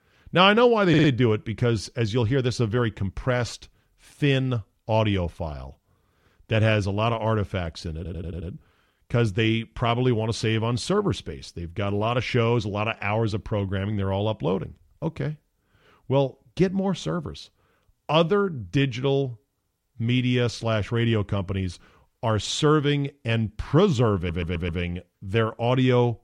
Now, I know why they do it because, as you'll hear, this is a very compressed, thin audio file that has a lot of artifacts in it because they probably want to save on server space. They've got a lot of shows, a lot of hours of programming, they're all uploading. Okay well get more servers other digital media slash radio companies are serving and preserving their audio